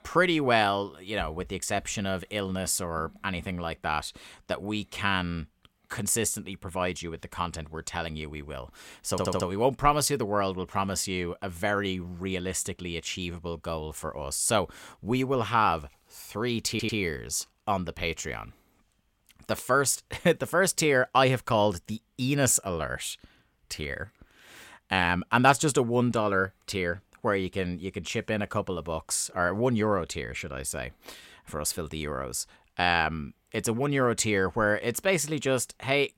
Pretty well, you know, with the exception of illness or anything like that, that we can consistently provide you with the content we're telling you we will. So we won't promise you the world, we'll promise you a very realistically achievable goal for us. So we will have three tiers on the Patreon. The first the first tier I have called the Enus Alert tier. Um, and that's just a one dollar tier. Where you can you can chip in a couple of bucks or one euro tier, should I say, for us fill the euros. Um, it's a one euro tier where it's basically just hey